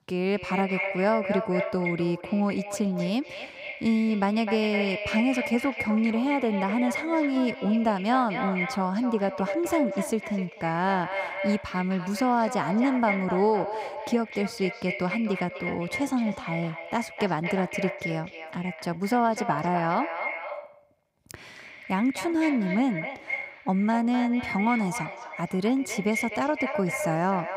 바라겠고요. 그리고 또 우리 0527님 이, 만약에 방에서 계속 격리를 해야 된다 하는 상황이 온다면, 음, 저 한디가 또 항상 있을 테니까 이 밤을 무서워하지 않는 밤으로 기억될 수 있게 또 한디가 또 최선을 다해 따숩게 만들어 드릴게요. 알았죠? 무서워하지 말아요. 양춘화님은 엄마는 병원에서 아들은 집에서 따로 듣고 있어요